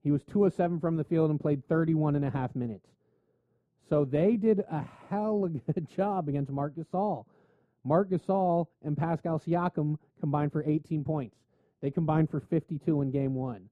He was 2 of 7 from the field and played 31 and a half minutes. So they did a hell of a good job against Marcus Gasol. Marcus Gasol and Pascal Siakam combined for 18 points. They combined for 52 in Game 1.